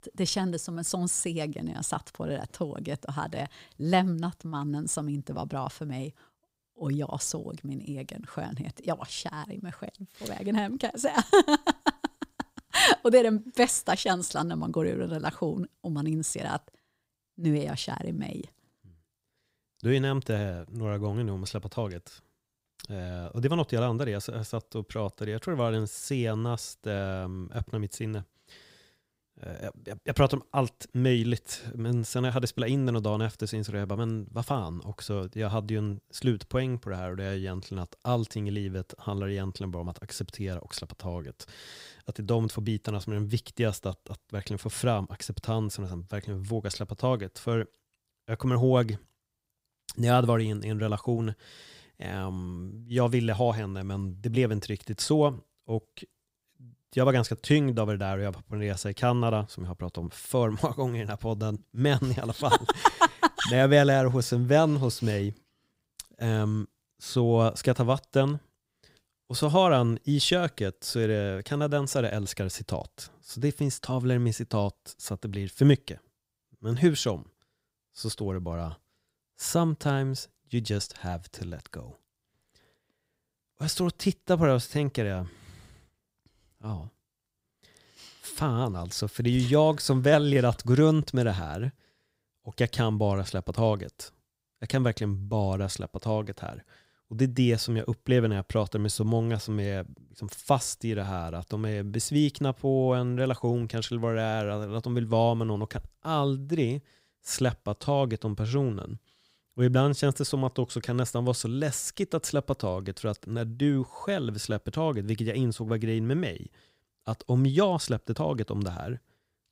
det kändes som en sån seger när jag satt på det där tåget och hade lämnat mannen som inte var bra för mig. Och jag såg min egen skönhet. Jag var kär i mig själv på vägen hem kan jag säga. och det är den bästa känslan när man går ur en relation och man inser att nu är jag kär i mig. Du har ju nämnt det här några gånger nu om att släppa taget. Uh, och Det var något jag landade i. Alla andra, det. Jag satt och pratade, jag tror det var den senaste, um, Öppna mitt sinne. Uh, jag, jag pratade om allt möjligt, men sen när jag hade spelat in den och dagen efter så insåg jag, bara, men vad fan, också, jag hade ju en slutpoäng på det här och det är egentligen att allting i livet handlar egentligen bara om att acceptera och släppa taget. Att det är de två bitarna som är den viktigaste att, att verkligen få fram acceptansen och verkligen våga släppa taget. För jag kommer ihåg när jag hade varit i en, i en relation, jag ville ha henne, men det blev inte riktigt så. Och jag var ganska tyngd av det där och jag var på en resa i Kanada som jag har pratat om för många gånger i den här podden. Men i alla fall, när jag väl är hos en vän hos mig så ska jag ta vatten och så har han i köket så är det kanadensare älskar citat. Så det finns tavlor med citat så att det blir för mycket. Men hur som, så står det bara sometimes You just have to let go Och jag står och tittar på det och så tänker jag Ja Fan alltså, för det är ju jag som väljer att gå runt med det här Och jag kan bara släppa taget Jag kan verkligen bara släppa taget här Och det är det som jag upplever när jag pratar med så många som är liksom fast i det här Att de är besvikna på en relation, kanske vad det är eller Att de vill vara med någon och kan aldrig släppa taget om personen och ibland känns det som att det också kan nästan vara så läskigt att släppa taget för att när du själv släpper taget, vilket jag insåg var grejen med mig, att om jag släppte taget om det här,